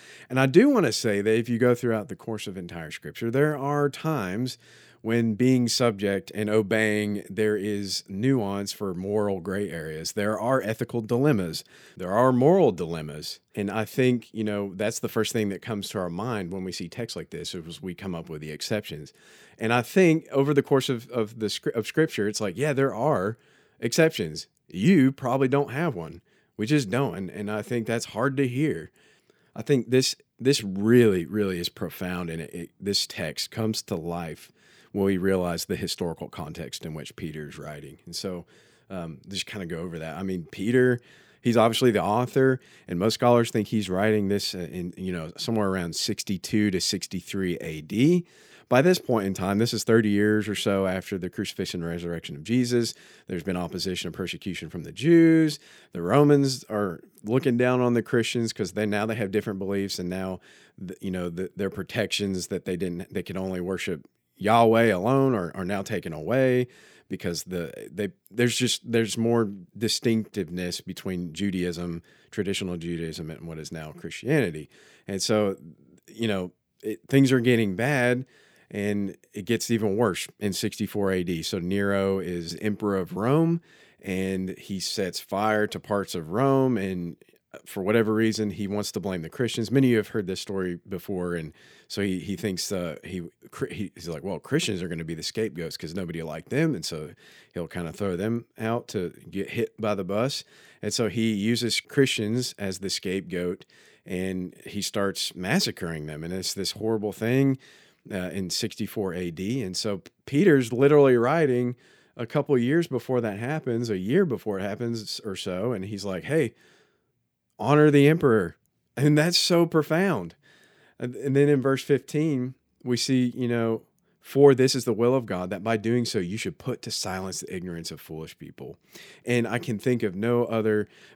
And I do want to say that if you go throughout the course of entire scripture, there are times when being subject and obeying, there is nuance for moral gray areas. there are ethical dilemmas. there are moral dilemmas. and i think, you know, that's the first thing that comes to our mind when we see texts like this is we come up with the exceptions. and i think over the course of, of the of scripture, it's like, yeah, there are exceptions. you probably don't have one. we just don't. and, and i think that's hard to hear. i think this, this really, really is profound. and it, it, this text comes to life will realize the historical context in which Peter's writing and so um, just kind of go over that i mean peter he's obviously the author and most scholars think he's writing this in you know somewhere around 62 to 63 ad by this point in time this is 30 years or so after the crucifixion and resurrection of jesus there's been opposition and persecution from the jews the romans are looking down on the christians because they now they have different beliefs and now the, you know the, their protections that they didn't they can only worship Yahweh alone are, are now taken away because the they there's just there's more distinctiveness between Judaism traditional Judaism and what is now Christianity. And so, you know, it, things are getting bad and it gets even worse in 64 AD. So Nero is emperor of Rome and he sets fire to parts of Rome and for whatever reason, he wants to blame the Christians. Many of you have heard this story before, and so he he thinks uh, he, he he's like, well, Christians are going to be the scapegoats because nobody liked them, and so he'll kind of throw them out to get hit by the bus. And so he uses Christians as the scapegoat, and he starts massacring them, and it's this horrible thing uh, in sixty four A D. And so Peter's literally writing a couple years before that happens, a year before it happens, or so, and he's like, hey. Honor the emperor. I and mean, that's so profound. And, and then in verse 15, we see, you know. For this is the will of God that by doing so you should put to silence the ignorance of foolish people. And I can think of no other